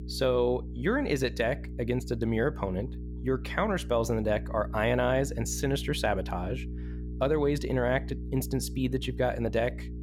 So you're an is it deck against a demure opponent. your counter spells in the deck are Ionize and sinister sabotage. Other ways to interact at instant speed that you've got in the deck